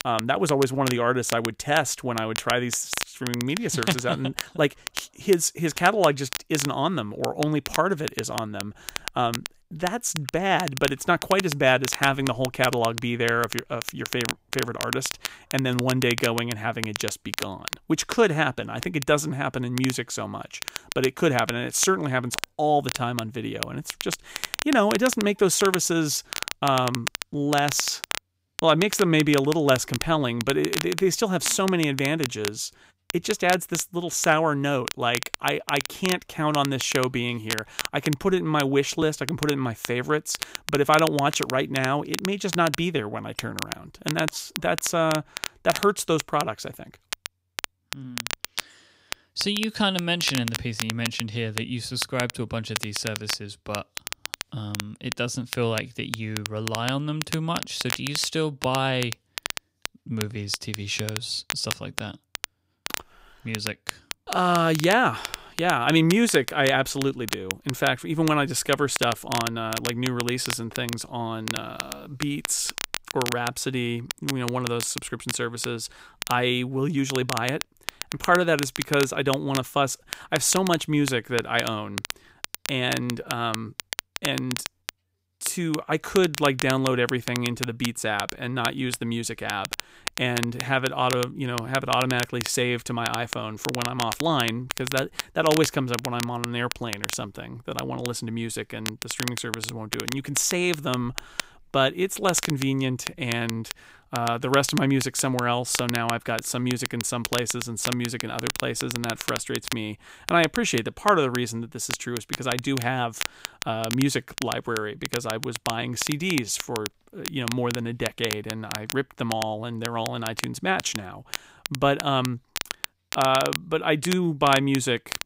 Um, that was always one of the artists i would test when i would try these streaming media services out and like his his catalog just isn't on them or only part of it is on them um, that's bad but it's not quite as bad as having the whole catalog be there of your of your favor, favorite artist and then one day going and having it just be gone which could happen i think it doesn't happen in music so much but it could happen and it certainly happens all the time on video and it's just you know it doesn't make those services um, less well it makes them maybe a little less compelling but it, it, they still have so many advantages it just adds this little sour note like I, I can't count on this show being here i can put it in my wish list i can put it in my favorites but if i don't watch it right now it may just not be there when i turn around and that's that's uh that hurts those products i think hmm. so you kind of mentioned in the piece that you mentioned here that you subscribe to a bunch of these services but um, it doesn't feel like that you rely on them too much so do you still buy movies tv shows stuff like that music uh yeah yeah i mean music i absolutely do in fact even when i discover stuff on uh, like new releases and things on uh, beats or rhapsody you know one of those subscription services i will usually buy it and part of that is because i don't want to fuss i have so much music that i own and um and to i could like download everything into the beats app and not use the music app and have it auto you know have it automatically saved to my iphone for when i'm offline because that that always comes up when i'm on an airplane or something that i want to listen to music and the streaming services won't do it and you can save them but it's less convenient and uh, the rest of my music somewhere else. So now I've got some music in some places and some music in other places. And that frustrates me. And I appreciate that part of the reason that this is true is because I do have a music library because I was buying CDs for, you know, more than a decade and I ripped them all and they're all in iTunes match now. But, um, uh but i do buy music